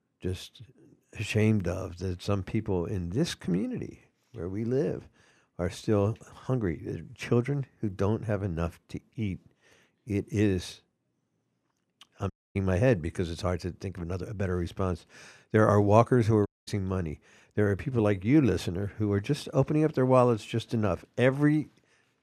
just ashamed of that some people in this community where we live are still hungry. There children who don't have enough to eat. It is I'm shaking my head because it's hard to think of another a better response. There are walkers who are raising money. There are people like you, listener, who are just opening up their wallets just enough. Every